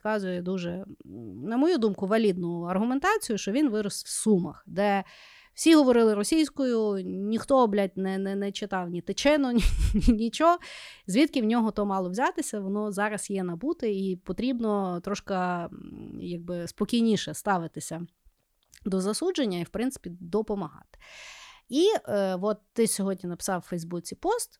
дуже, на мою думку, валідну аргументацію, що він вирос в Сумах, де всі говорили російською, ніхто, блядь, не, не, не читав ні течено, ні, ні, ні, нічого. Звідки в нього то мало взятися, воно зараз є набути і потрібно трошки, якби спокійніше ставитися до засудження і, в принципі, допомагати. І е, от ти сьогодні написав в Фейсбуці пост